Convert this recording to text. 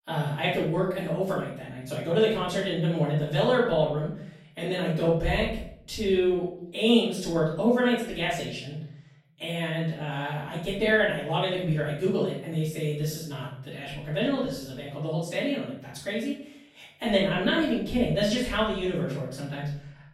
Uh, I have to work an overnight that night, so I go to the concert in Des Moines at the Villar Ballroom, and then I go back to Ames to work overnights at the gas station. And uh, I get there and I log in the computer. I Google it and they say, This is not the Dashboard Conventional. This is a band called The Hold Steady. And I'm like, That's crazy. And then I'm not even kidding. This is just how the universe works sometimes.